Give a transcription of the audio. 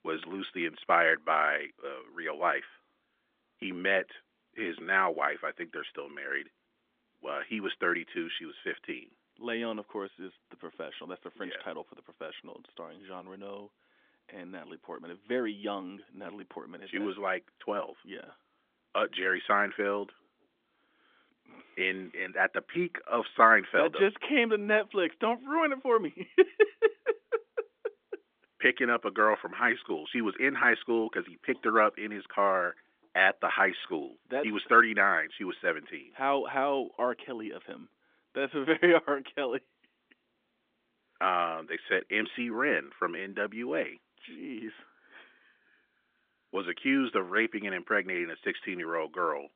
was loosely inspired by uh, real life. He met his now wife, I think they're still married. Well, he was thirty-two; she was fifteen. Leon, of course, is the professional. That's the French yeah. title for the professional, starring Jean Reno and Natalie Portman. A very young Natalie Portman. She that? was like twelve. Yeah. Uh, Jerry Seinfeld. In and at the peak of Seinfeld, that though, just came to Netflix. Don't ruin it for me. picking up a girl from high school. She was in high school because he picked her up in his car. At the high school, That's he was thirty nine. She was seventeen. How how R Kelly of him? That's a very R Kelly. Uh, they said MC Wren from NWA. Jeez, was accused of raping and impregnating a sixteen year old girl.